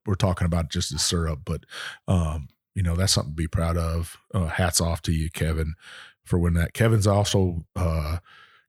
we're talking about just the syrup but um you know that's something to be proud of uh, hats off to you kevin for winning that kevin's also uh